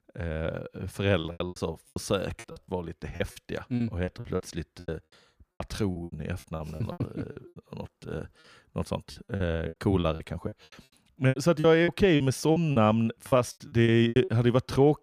föräldrar eller så försökt att vara lite häftiga mm. och heter plötsligt eh, Patron i efternamn eller eh, något, eh, något sånt, eh, coolare kanske. Men, så att jag är okej okay med sån-namn fast det är, hade varit